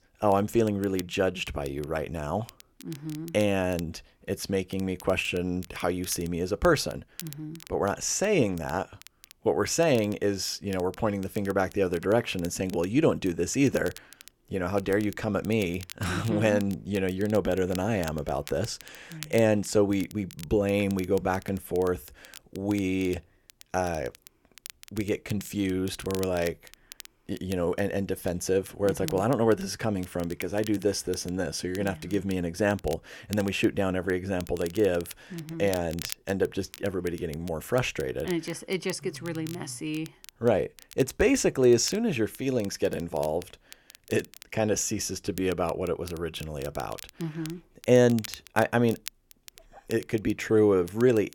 oh i'm feeling really judged by you right now Mm-hmm. And it's making me question how you see me as a person. Mm-hmm. But we're not saying that. What we're saying is, you know, we're pointing the finger back the other direction and saying, "Well, you don't do this either." You know, how dare you come at me mm-hmm. when you know you're no better than I am about this? Right. And so we we blame. We go back and forth. We uh, we get confused where we're like you know and, and defensive where it's mm-hmm. like well i don't know where this is coming from because i do this this and this so you're going to have to give me an example and then we shoot down every example they give mm-hmm. and end up just everybody getting more frustrated and it just it just gets really messy right it's basically as soon as your feelings get involved it kind of ceases to be about what it was originally about mm-hmm. and I, I mean it could be true of really